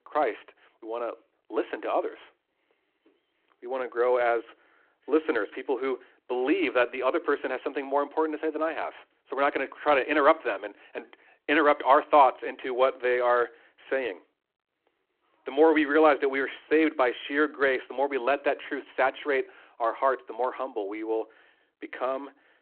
Christ. We want to listen to others. We want to grow as listeners, people who believe that the other person has something more important to say than I have. So we're not going to try to interrupt them and, and interrupt our thoughts into what they are saying. The more we realize that we are saved by sheer grace, the more we let that truth saturate our hearts, the more humble we will become,